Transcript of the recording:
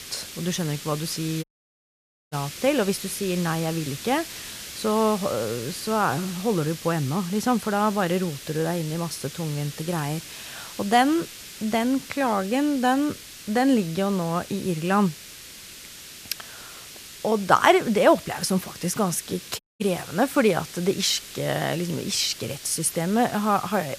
og du skjønner ikke hva du sier ja til. Og hvis du sier nei, jeg vil ikke, så, så holder du jo på ennå, liksom. For da bare roter du deg inn i masse tungvinte greier. Og den, den klagen, den, den ligger jo nå i Irland. Og der, det oppleves som faktisk ganske krevende. Fordi at det irske liksom, rettssystemet har, har